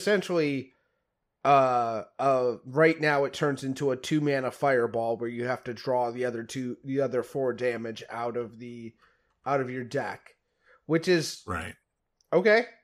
uh uh right now it turns into a two mana fireball where you have to draw the other two the other four damage out of the out of your deck which is right okay